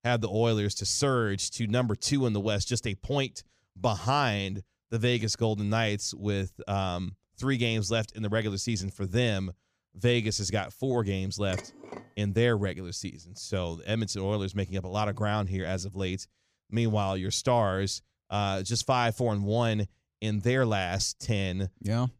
had the Oilers to surge to number two in the West, just a point behind the Vegas Golden Knights with um, three games left in the regular season for them. Vegas has got four games left in their regular season. So the Edmonton Oilers making up a lot of ground here as of late. Meanwhile, your Stars... Uh, just five, four, and one in their last ten. Yeah,